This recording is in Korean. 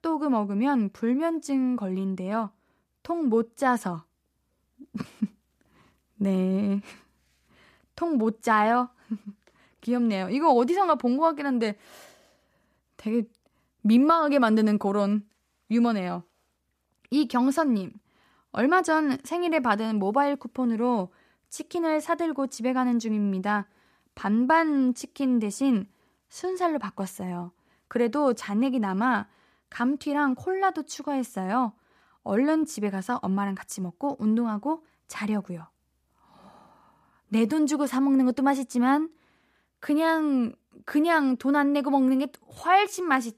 먹으면 불면증 걸린대요 통모자서 네 통모자요? 귀엽네요. 이거 어디선가 본것 같긴 한데 되게 민망하게 만드는 그런 유머네요. 이경선님. 얼마 전 생일에 받은 모바일 쿠폰으로 치킨을 사들고 집에 가는 중입니다. 반반 치킨 대신 순살로 바꿨어요. 그래도 잔액이 남아 감튀랑 콜라도 추가했어요. 얼른 집에 가서 엄마랑 같이 먹고 운동하고 자려고요. 내돈 주고 사먹는 것도 맛있지만 그냥, 그냥 돈안 내고 먹는 게 훨씬